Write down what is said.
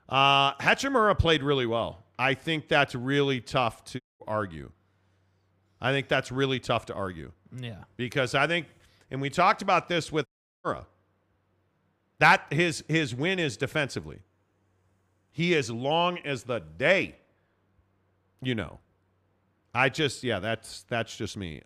Uh, Hachimura played really well. I think that's really tough to argue. I think that's really tough to argue. Yeah, because I think, and we talked about this with Hachimura. That his his win is defensively. He is long as the day. You know. I just, yeah, that's that's just me.